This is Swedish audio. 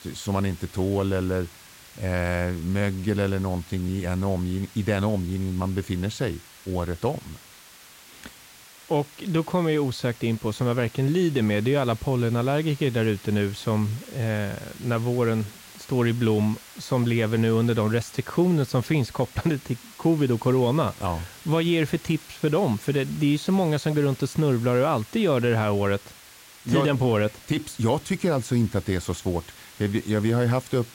som man inte tål. Eller eh, mögel eller någonting i, en omgiv, i den omgivningen man befinner sig året om. Och då kommer jag osäkert in på, som jag verkligen lider med. Det är alla pollenallergiker där ute nu som eh, när våren står i blom som lever nu under de restriktioner som finns kopplade till covid och corona. Ja. Vad ger du för tips för dem? För det, det är ju så många som går runt och snurvlar och alltid gör det, det här året. Tiden jag, på året. Tips, jag tycker alltså inte att det är så svårt. Vi, ja, vi har ju haft